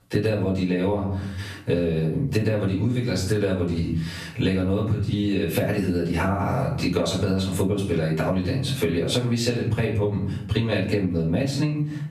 Det er der, hvor de laver, øh, det er der, hvor de udvikler sig, det er der, hvor de lægger noget på de øh, færdigheder, de har, og de gør sig bedre som fodboldspillere i dagligdagen selvfølgelig. Og så kan vi sætte et præg på dem, primært gennem noget matchning.